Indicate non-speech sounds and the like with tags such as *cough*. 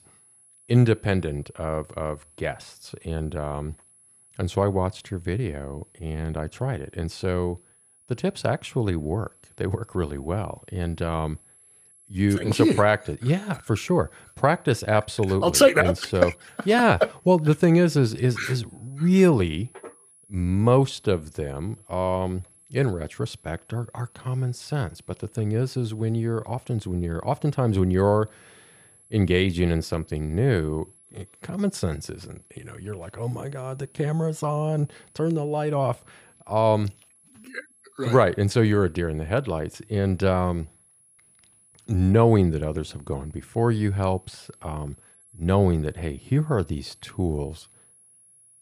independent of of guests and um and so i watched your video and i tried it and so the tips actually work they work really well and um you Thank and so you. practice yeah for sure practice absolutely *laughs* I'll take that. so yeah well the thing is is is, is really most of them, um, in retrospect, are, are common sense. But the thing is, is when you're often, when you're oftentimes when you're engaging in something new, it, common sense isn't. You know, you're like, oh my god, the camera's on. Turn the light off. Um, right. right. And so you're a deer in the headlights. And um, mm-hmm. knowing that others have gone before you helps. Um, knowing that, hey, here are these tools.